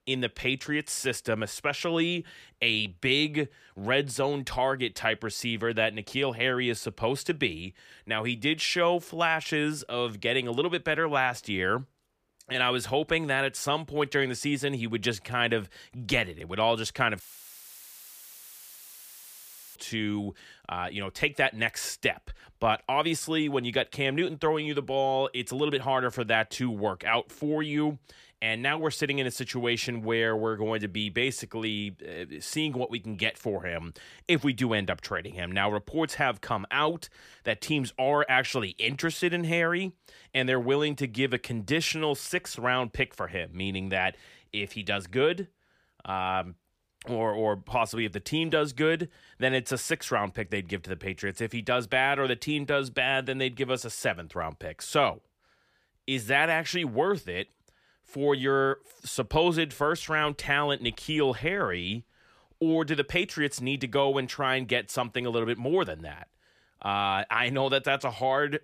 In the Patriots system, especially a big red zone target type receiver that Nikhil Harry is supposed to be. Now he did show flashes of getting a little bit better last year, and I was hoping that at some point during the season he would just kind of get it. It would all just kind of able to, uh, you know, take that next step. But obviously, when you got Cam Newton throwing you the ball, it's a little bit harder for that to work out for you. And now we're sitting in a situation where we're going to be basically seeing what we can get for him if we do end up trading him. Now, reports have come out that teams are actually interested in Harry and they're willing to give a conditional six round pick for him, meaning that if he does good. Um, or, or possibly if the team does good, then it's a six round pick they'd give to the Patriots. If he does bad or the team does bad, then they'd give us a seventh round pick. So is that actually worth it for your f- supposed first round talent, Nikhil Harry, or do the Patriots need to go and try and get something a little bit more than that? Uh, I know that that's a hard